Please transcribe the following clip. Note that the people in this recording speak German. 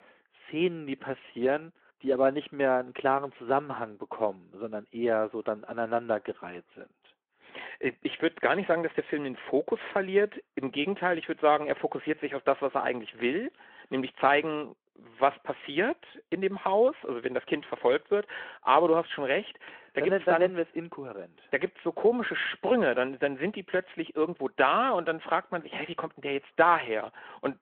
Szenen, die passieren, die aber nicht mehr einen klaren Zusammenhang bekommen, sondern eher so dann aneinandergereiht sind. Ich würde gar nicht sagen, dass der Film den Fokus verliert. Im Gegenteil, ich würde sagen, er fokussiert sich auf das, was er eigentlich will, nämlich zeigen was passiert in dem Haus, also wenn das Kind verfolgt wird, aber du hast schon recht, da gibt es. Da nennen wir es inkohärent. Da gibt es so komische Sprünge, dann, dann sind die plötzlich irgendwo da und dann fragt man sich, hey, wie kommt denn der jetzt daher? Und